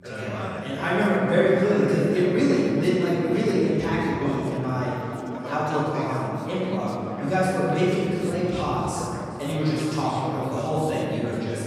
together and i remember it very clearly because mm-hmm. it really it, like it really impacted me and my outlook on improv you guys were making clay pots and you were just talking that was the whole thing you were just